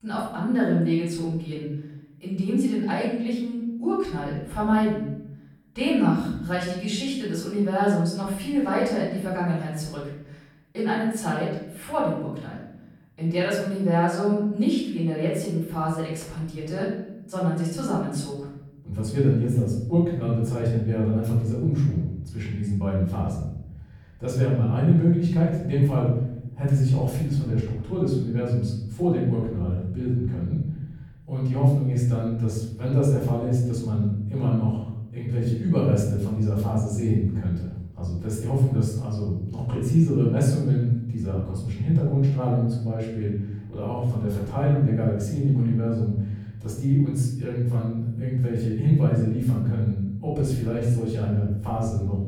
auf anderem Wege zu umgehen, indem sie den eigentlichen Urknall vermeiden. Demnach reicht die Geschichte des Universums noch viel weiter in die Vergangenheit zurück, in eine Zeit vor dem Urknall, in der das Universum nicht wie in der jetzigen Phase expandierte, sondern sich zusammenzog. Und was wir dann jetzt als Urknall bezeichnen, wäre dann einfach dieser Umschwung zwischen diesen beiden Phasen. Das wäre mal eine Möglichkeit. In dem Fall hätte sich auch vieles von der Struktur des Universums vor dem Urknall bilden können. Und die Hoffnung ist dann, dass, wenn das der Fall ist, dass man immer noch irgendwelche Überreste von dieser Phase sehen könnte. Also das ist die Hoffnung, dass also noch präzisere Messungen dieser kosmischen Hintergrundstrahlung zum Beispiel oder auch von der Verteilung der Galaxien im Universum dass die uns irgendwann irgendwelche Hinweise liefern können, ob es vielleicht solche eine Phase noch